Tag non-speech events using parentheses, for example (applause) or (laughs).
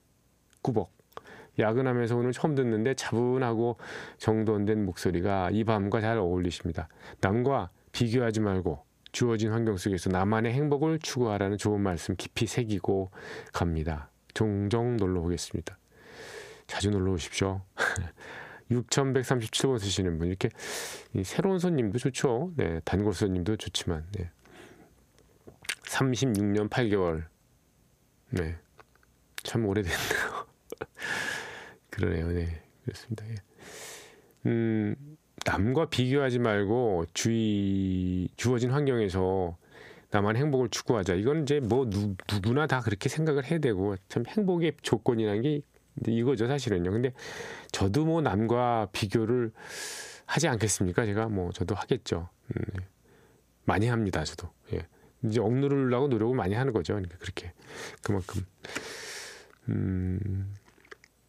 꾸벅. 야근하면서 오늘 처음 듣는데 차분하고 정돈된 목소리가 이 밤과 잘 어울리십니다. 남과 비교하지 말고 주어진 환경 속에서 나만의 행복을 추구하라는 좋은 말씀 깊이 새기고 갑니다. 종종 놀러 오겠습니다. 자주 놀러 오십시오. 6137번 쓰시는 분 이렇게 새로운 손님도 좋죠. 네. 단골 손님도 좋지만. 네. 36년 8개월. 네. 참 오래됐네요. (laughs) 그러네요. 네. 그렇습니다. 네. 음. 남과 비교하지 말고 주위 주어진 환경에서 나만 행복을 추구하자. 이건 이제 뭐누구나다 그렇게 생각을 해야 되고 참 행복의 조건이란 게 이거죠, 사실은요. 근데 저도 뭐 남과 비교를 하지 않겠습니까? 제가 뭐 저도 하겠죠. 음, 많이 합니다, 저도. 이제 억누르려고 노력을 많이 하는 거죠. 그렇게. 그만큼. 음.